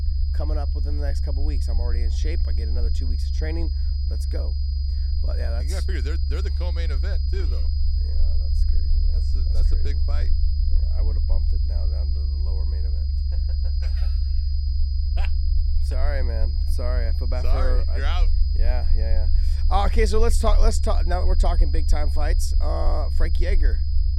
coming up within the next couple weeks. I'm already in shape. I get another two weeks of training. Let's go. But yeah, that's you figure, they're, they're the co main event too, though. Yeah, that's crazy, man. That's a that's, that's a big fight. Yeah, I would have bumped it now down to the lower main event. Sorry, man. Sorry. I feel bad Sorry, for you. You're I, out. Yeah, yeah, yeah. Uh, okay, so let's talk let's talk now that we're talking big time fights. Uh Frank Yeager,